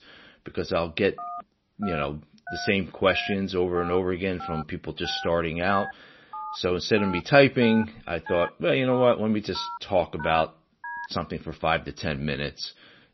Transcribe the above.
because I'll get you know the same questions over and over again from people just starting out so instead of me typing I thought well you know what let me just talk about something for 5 to 10 minutes